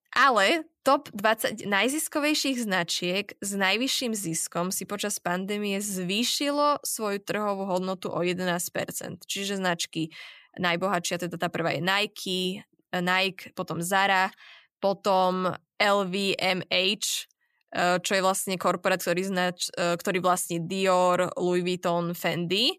Ale top 20 najziskovejších značiek s najvyšším ziskom si počas pandémie zvýšilo svoju trhovú hodnotu o 11%. Čiže značky najbohatšia, teda tá prvá je Nike, Nike, potom Zara, potom LVMH, čo je vlastne korporát, ktorý, znač, ktorý vlastne Dior, Louis Vuitton, Fendi.